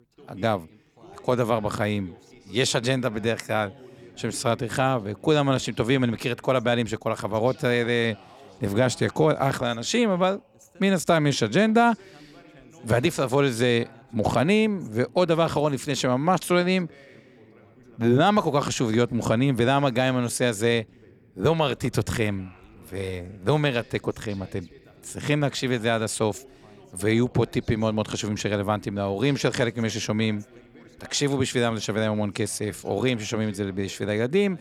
אגב, לכל דבר בחיים יש אג'נדה בדרך כלל של משרד ערכה, וכולם אנשים טובים, אני מכיר את כל הבעלים של כל החברות האלה. נפגשתי הכל, אחלה אנשים, אבל מן הסתם יש אג'נדה, ועדיף לבוא לזה מוכנים. ועוד דבר אחרון לפני שממש צוללים, למה כל כך חשוב להיות מוכנים, ולמה גם אם הנושא הזה לא מרטיט אתכם, ולא מרתק אתכם, אתם צריכים להקשיב את זה עד הסוף, ויהיו פה טיפים מאוד מאוד חשובים שרלוונטיים להורים של חלק ממי ששומעים, תקשיבו בשבילם, זה שווה להם המון כסף, הורים ששומעים את זה בשביל הילדים.